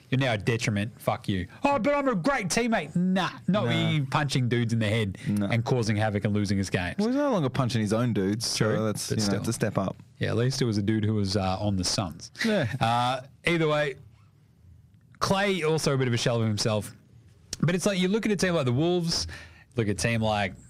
You're now a detriment. Fuck you. Oh, but I'm a great teammate. Nah, not me nah. punching dudes in the head nah. and causing havoc and losing his games. Well, he's no longer punching his own dudes. True. So that's you still, know, a step up. Yeah, at least it was a dude who was uh, on the Suns. Yeah. Uh, either way, Clay also a bit of a shell of himself. But it's like you look at a team like the Wolves. Look at a team like